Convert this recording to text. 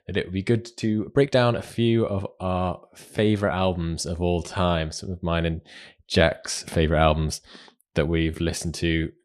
that it would be good to break down a few of our favorite albums of all time, some of mine and in- Jack's favorite albums that we've listened to